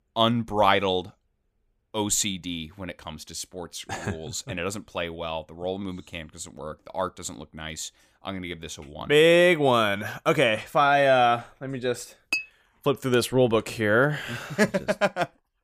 unbridled ocd when it comes to sports rules and it doesn't play well the role of moomba camp doesn't work the art doesn't look nice i'm gonna give this a one big one okay if i uh, let me just flip through this rule book here just-